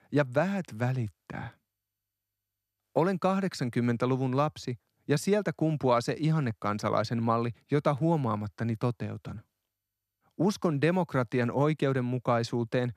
ja vähät välittää. Olen 80-luvun lapsi ja sieltä kumpuaa se ihannekansalaisen malli, jota huomaamattani toteutan. Uskon demokratian oikeudenmukaisuuteen,